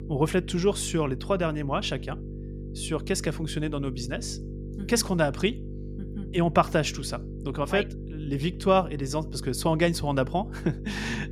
on reflète toujours sur les trois derniers mois chacun, sur qu'est-ce qui a fonctionné dans nos business, mm-hmm. qu'est-ce qu'on a appris mm-hmm. et on partage tout ça. Donc en fait, ouais. les victoires et les en... parce que soit on gagne, soit on apprend,